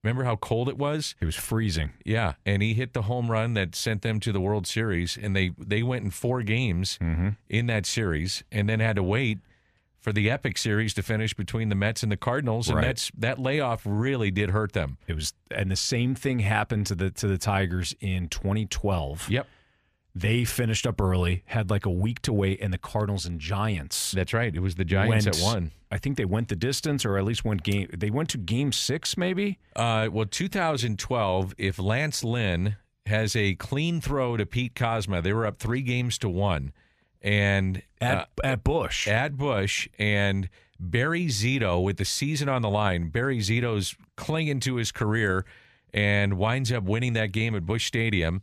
how cold it was? It was freezing. Yeah. And he hit the home run that sent them to the World Series and they, they went in four games mm-hmm. in that series and then had to wait for the epic series to finish between the Mets and the Cardinals. Right. And that's that layoff really did hurt them. It was and the same thing happened to the to the Tigers in twenty twelve. Yep. They finished up early, had like a week to wait, and the Cardinals and Giants. That's right. It was the Giants went, that won. I think they went the distance, or at least went game. They went to game six, maybe. Uh, well, 2012. If Lance Lynn has a clean throw to Pete Cosma, they were up three games to one, and at, uh, at Bush, at Bush, and Barry Zito with the season on the line. Barry Zito's clinging to his career and winds up winning that game at Bush Stadium